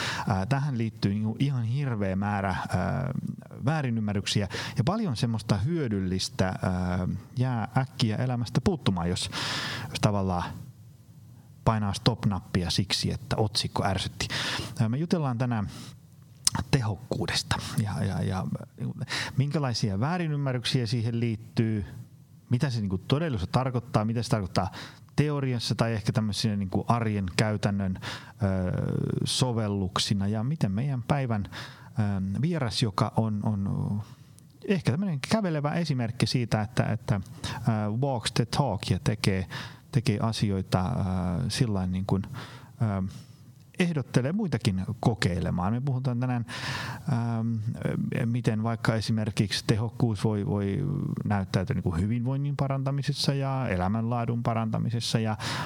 tähän liittyy ihan hirveä määrä väärinymmärryksiä. Ja paljon semmoista hyödyllistä jää äkkiä elämästä puuttumaan, jos tavallaan painaa stop-nappia siksi, että otsikko ärsytti. Me jutellaan tänään tehokkuudesta ja, ja, ja minkälaisia väärinymmärryksiä siihen liittyy mitä se todellisuus tarkoittaa, mitä se tarkoittaa teoriassa tai ehkä arjen käytännön sovelluksina ja miten meidän päivän vieras, joka on ehkä tämmöinen kävelevä esimerkki siitä, että walks the talk ja tekee, tekee asioita sillä niin kuin ehdottelee muitakin kokeilemaan. Me puhutaan tänään miten vaikka esimerkiksi tehokkuus voi, voi näyttää että niin kuin hyvinvoinnin parantamisessa ja elämänlaadun parantamisessa, ja